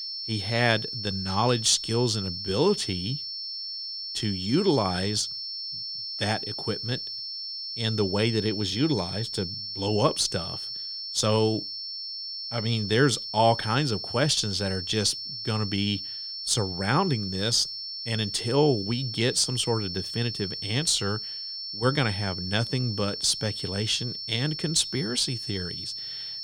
He had the knowledge, skills and ability, to utilize that equipment in the way that it was utilized to blow up stuff. So, I mean, there's all kinds of questions that are just going to be surrounding this. And until we get some sort of definitive answer, we're going to have nothing but speculation and conspiracy theories.